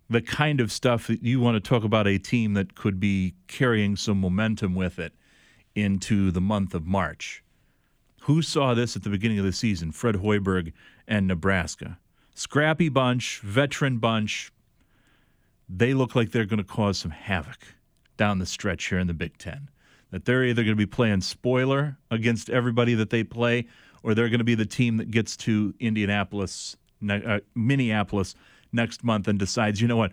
The kind of stuff that you want to talk about a team that could be carrying some momentum with it into the month of March. Who saw this at the beginning of the season? Fred Hoiberg and Nebraska. Scrappy bunch, veteran bunch. They look like they're going to cause some havoc down the stretch here in the Big Ten. That they're either going to be playing spoiler against everybody that they play or they're going to be the team that gets to Indianapolis uh, Minneapolis next month and decides you know what